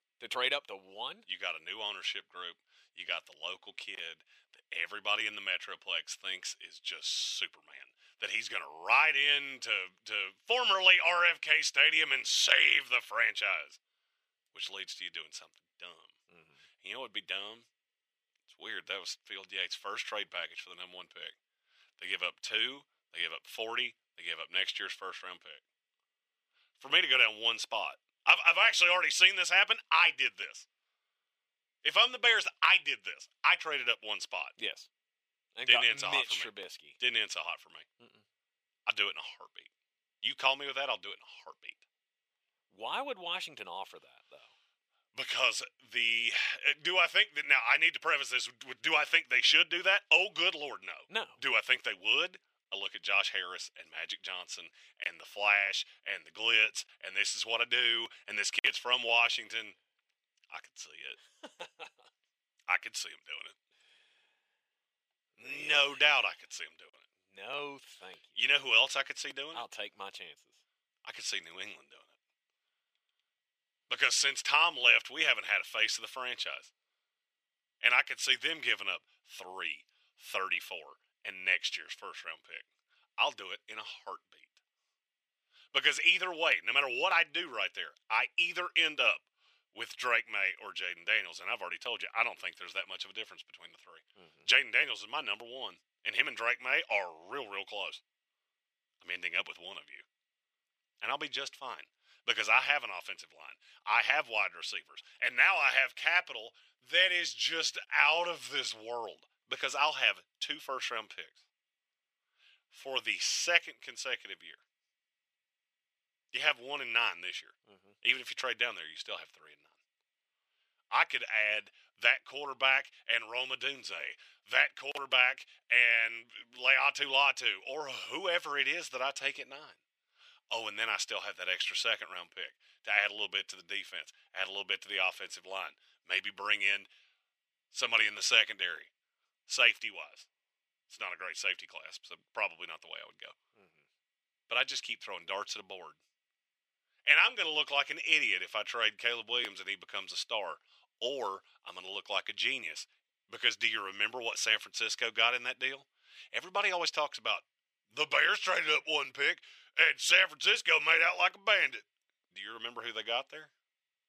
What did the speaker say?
to trade up to one. You got a new ownership group. You got the local kid that everybody in the Metroplex thinks is just Superman. That he's going to ride into to formerly RFK Stadium and save the franchise, which leads to you doing something dumb. Mm-hmm. You know what would be dumb? It's weird. That was Field Yates' first trade package for the number one pick. They give up two. They give up forty. They give up next year's first round pick. For me to go down one spot. I've actually already seen this happen. I did this. If I'm the Bears, I did this. I traded up one spot. Yes. And didn't got end Mitch so hot. Mitch Trubisky me. didn't end so hot for me. Mm-mm. I do it in a heartbeat. You call me with that, I'll do it in a heartbeat. Why would Washington offer that though? Because the do I think that now I need to preface this? Do I think they should do that? Oh, good lord, no, no. Do I think they would? I look at Josh Harris and Magic Johnson and the Flash and the Glitz and this is what I do and this kid's from Washington. I could see it. I could see him doing it. No doubt I could see him doing it. No thank you. You know who else I could see doing it? I'll take my chances. I could see New England doing it. Because since Tom left, we haven't had a face of the franchise. And I could see them giving up three thirty four. And next year's first round pick, I'll do it in a heartbeat. Because either way, no matter what I do right there, I either end up with Drake May or Jaden Daniels. And I've already told you, I don't think there's that much of a difference between the three. Mm-hmm. Jaden Daniels is my number one, and him and Drake May are real, real close. I'm ending up with one of you, and I'll be just fine because I have an offensive line, I have wide receivers, and now I have capital that is just out of this world. Because I'll have two first round picks for the second consecutive year. You have one and nine this year. Mm-hmm. Even if you trade down there, you still have three and nine. I could add that quarterback and Roma Dunze, that quarterback and Le'Atu Latu, or whoever it is that I take at nine. Oh, and then I still have that extra second round pick to add a little bit to the defense, add a little bit to the offensive line, maybe bring in somebody in the secondary. Safety wise, it's not a great safety class, so probably not the way I would go. Mm-hmm. But I just keep throwing darts at a board. And I'm going to look like an idiot if I trade Caleb Williams and he becomes a star, or I'm going to look like a genius. Because do you remember what San Francisco got in that deal? Everybody always talks about the Bears traded up one pick and San Francisco made out like a bandit. Do you remember who they got there?